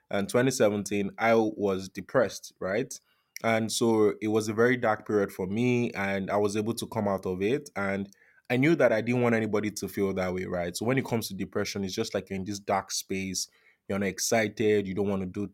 and 2017 i was depressed right and so it was a very dark period for me and i was able to come out of it and i knew that i didn't want anybody to feel that way right so when it comes to depression it's just like you're in this dark space you're not excited you don't want to do